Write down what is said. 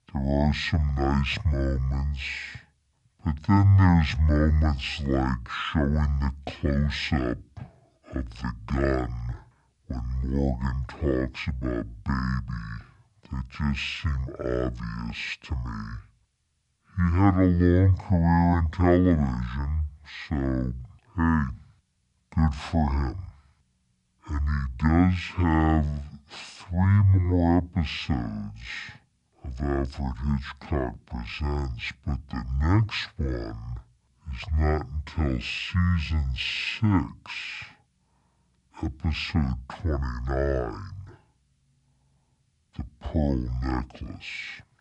There are some nice moments. But then there's moments like showing the close up of the gun when Morgan talks about baby that just seem obvious to me. He had a long career in television, so hey, good for him. And he does have three more episodes of Alfred Hitchcock Presents, but the next one is not until season six, episode 29 The Pearl Necklace.